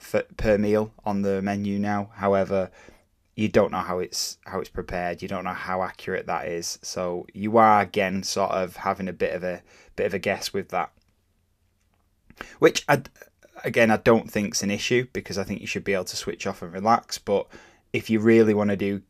for, per meal on the menu. Now, however, you don't know how it's how it's prepared. You don't know how accurate that is. So you are again sort of having a bit of a bit of a guess with that. Which I again i don't think it's an issue because i think you should be able to switch off and relax but if you really want to do